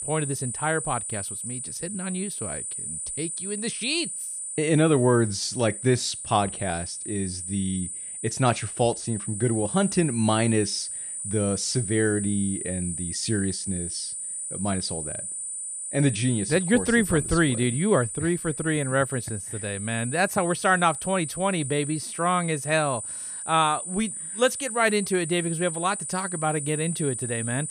point of this entire podcast was me just hitting on you so I can take you in the sheets. In other words, like this podcast is the it's not your fault scene from Goodwill Hunting minus the severity and the seriousness, minus all that. And the genius, you're three for three, dude. You are three for three in references today, man. That's how we're starting off 2020, baby. Strong as hell. Uh, We let's get right into it, David, because we have a lot to talk about and get into it today, man.